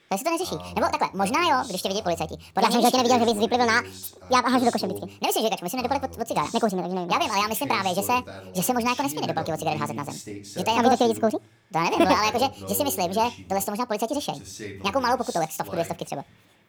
To se to neřeší. Nebo takhle, možná jo, když tě vidí policajti. Podle já mě, jsem, když... tě neviděl, že bys vyplivil na... Já hažu do koše vždycky. Nemyslím, že vykačku, myslím, že od, od cigára. Nekouříme, takže nevím. Já vím, ale já myslím právě, že se, že se možná jako nesmí nedopalky od cigaret házet na zem. Že to je A ví jako... to ti lidi, co kouří? To já nevím, vole, ale jako, že, že si myslím, že tohle to možná policajti řeší nějakou malou pokutou, jak stovku, dvě stovky třeba.